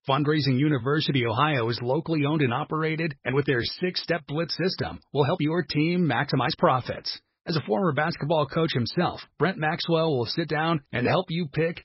Fundraising University Ohio is locally owned and operated, and with their six step blitz system, will help your team maximize profits. As a former basketball coach himself, Brent Maxwell will sit down and help you pick,